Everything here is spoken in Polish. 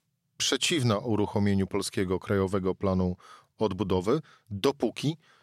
przeciwna uruchomieniu Polskiego Krajowego Planu Odbudowy, dopóki